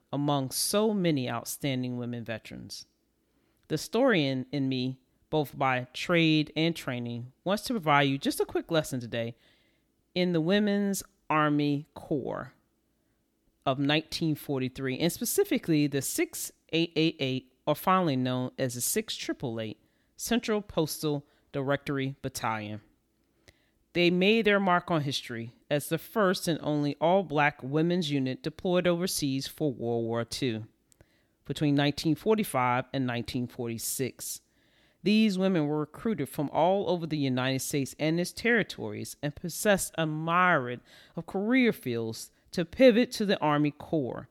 among so many outstanding women veterans. The historian in me, both by trade and training, wants to provide you just a quick lesson today in the Women's Army Corps. Of 1943, and specifically the 6888, or finally known as the 6888 Central Postal Directory Battalion. They made their mark on history as the first and only all black women's unit deployed overseas for World War II between 1945 and 1946. These women were recruited from all over the United States and its territories and possessed a myriad of career fields. To pivot to the Army Corps